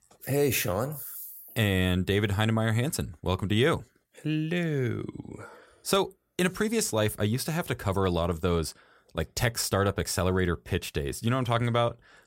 Hey, Sean. And David Heinemeier Hansen, welcome to you. Hello. So in a previous life, I used to have to cover a lot of those like tech startup accelerator pitch days. You know what I'm talking about?